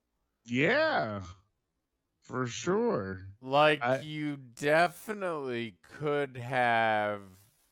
Yeah, for sure. Like, I- you definitely could have